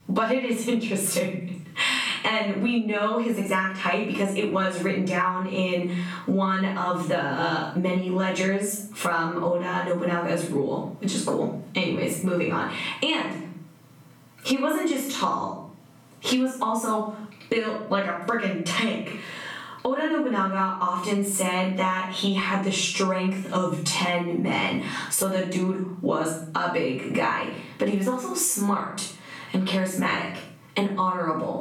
but it is interesting. And we know his exact height because it was written down in one of the many ledgers from Oda Nobunaga's rule which is cool anyways moving on and he wasn't just tall he was also built like a freaking tank oda nobunaga often said that he had the strength of 10 men so the dude was a big guy but he was also smart and charismatic and honorable